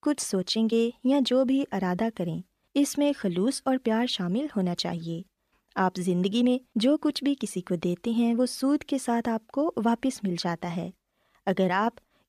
کچھ سوچیں گے یا جو بھی ارادہ کریں اس میں خلوص اور پیار شامل ہونا چاہیے آپ زندگی میں جو کچھ بھی کسی کو دیتے ہیں وہ سود کے ساتھ آپ کو واپس مل جاتا ہے اگر آپ